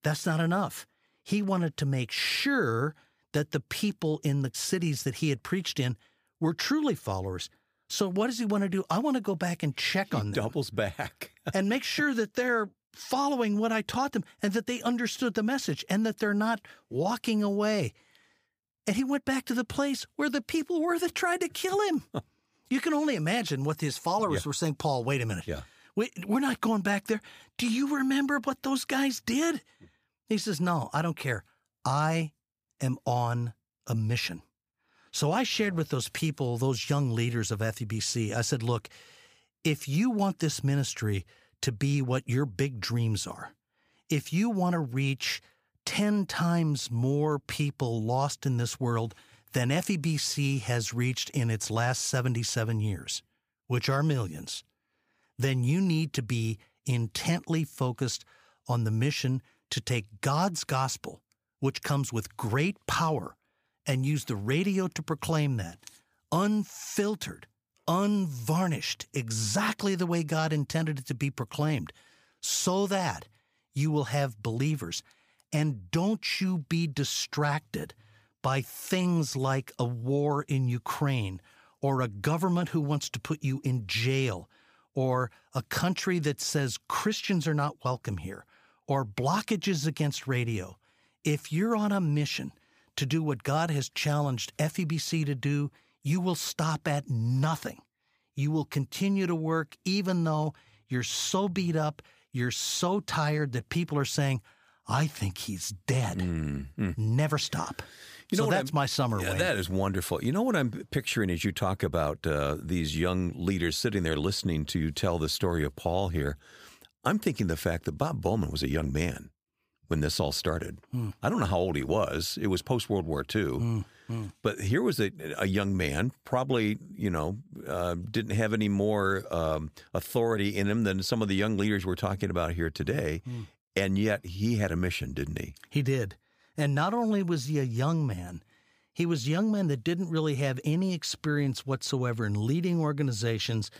that's not enough. He wanted to make sure that the people in the cities that he had preached in were truly followers. So, what does he want to do? I want to go back and check he on them. Doubles back. and make sure that they're following what I taught them and that they understood the message and that they're not walking away. And he went back to the place where the people were that tried to kill him. You can only imagine what his followers yeah. were saying. Paul, wait a minute. Yeah. We, we're not going back there. Do you remember what those guys did? He says, No, I don't care. I am on a mission. So I shared with those people, those young leaders of FEBC, I said, Look, if you want this ministry to be what your big dreams are, if you want to reach 10 times more people lost in this world, then, FEBC has reached in its last 77 years, which are millions. Then, you need to be intently focused on the mission to take God's gospel, which comes with great power, and use the radio to proclaim that unfiltered, unvarnished, exactly the way God intended it to be proclaimed, so that you will have believers. And don't you be distracted. By things like a war in Ukraine, or a government who wants to put you in jail, or a country that says Christians are not welcome here, or blockages against radio. If you're on a mission to do what God has challenged FEBC to do, you will stop at nothing. You will continue to work even though you're so beat up, you're so tired that people are saying, I think he's dead. Mm-hmm. Never stop. You so know that's I'm, my summer. Yeah, Wayne. that is wonderful. You know what I'm picturing as you talk about uh, these young leaders sitting there listening to you tell the story of Paul here. I'm thinking the fact that Bob Bowman was a young man when this all started. Hmm. I don't know how old he was. It was post World War II, hmm. Hmm. but here was a, a young man, probably you know, uh, didn't have any more um, authority in him than some of the young leaders we're talking about here today, hmm. and yet he had a mission, didn't he? He did. And not only was he a young man, he was a young man that didn't really have any experience whatsoever in leading organizations,